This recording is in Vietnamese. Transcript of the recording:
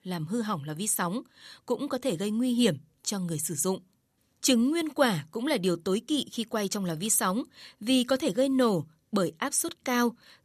làm hư hỏng lò vi sóng, cũng có thể gây nguy hiểm cho người sử dụng. Trứng nguyên quả cũng là điều tối kỵ khi quay trong lò vi sóng vì có thể gây nổ bởi áp suất cao